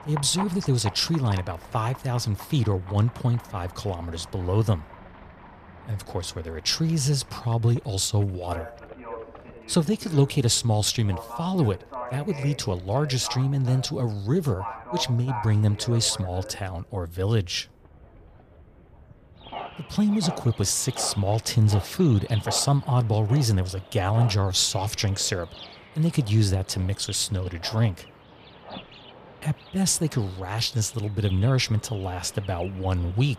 they observed that there was a tree line about 5,000 feet or 1.5 kilometers below them. And of course, where there are trees is probably also water. So if they could locate a small stream and follow it. That would lead to a larger stream and then to a river, which may bring them to a small town or village. The plane was equipped with six small tins of food, and for some oddball reason, there was a gallon jar of soft drink syrup, and they could use that to mix with snow to drink. At best, they could ration this little bit of nourishment to last about one